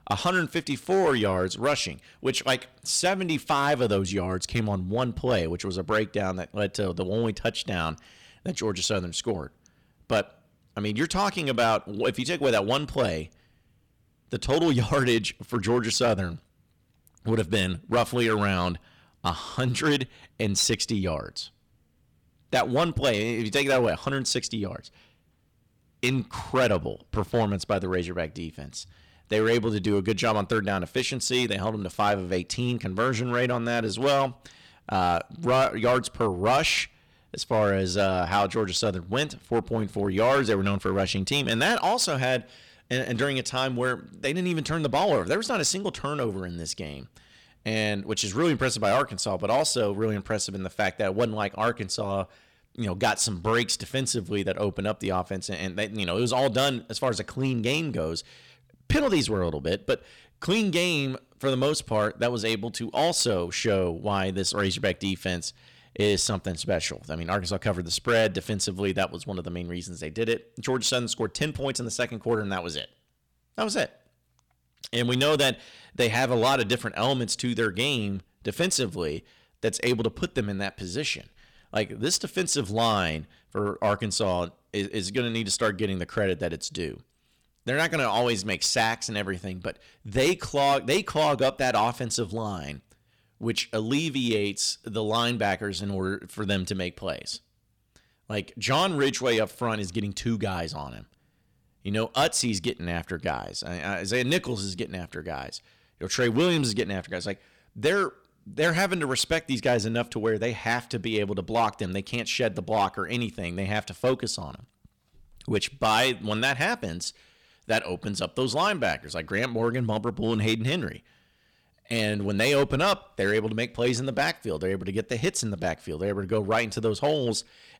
154 yards rushing, which like 75 of those yards came on one play, which was a breakdown that led to the only touchdown that Georgia Southern scored. But I mean, you're talking about if you take away that one play, the total yardage for Georgia Southern would have been roughly around 160 yards. That one play, if you take that away, 160 yards. Incredible performance by the Razorback defense. They were able to do a good job on third down efficiency. They held them to five of eighteen conversion rate on that as well. Uh, r- yards per rush, as far as uh, how Georgia Southern went, four point four yards. They were known for a rushing team, and that also had and, and during a time where they didn't even turn the ball over. There was not a single turnover in this game, and which is really impressive by Arkansas, but also really impressive in the fact that it wasn't like Arkansas, you know, got some breaks defensively that opened up the offense, and, and they, you know it was all done as far as a clean game goes. Penalties were a little bit, but clean game for the most part that was able to also show why this Razorback defense is something special. I mean, Arkansas covered the spread defensively. That was one of the main reasons they did it. George Sutton scored 10 points in the second quarter, and that was it. That was it. And we know that they have a lot of different elements to their game defensively that's able to put them in that position. Like, this defensive line for Arkansas is, is going to need to start getting the credit that it's due. They're not going to always make sacks and everything, but they clog, they clog up that offensive line, which alleviates the linebackers in order for them to make plays. Like, John Ridgeway up front is getting two guys on him. You know, Utzi's getting after guys. Isaiah Nichols is getting after guys. You know, Trey Williams is getting after guys. Like, they're, they're having to respect these guys enough to where they have to be able to block them. They can't shed the block or anything. They have to focus on them, which, by when that happens, that opens up those linebackers like Grant Morgan, Bumper Bull, and Hayden Henry. And when they open up, they're able to make plays in the backfield. They're able to get the hits in the backfield. They're able to go right into those holes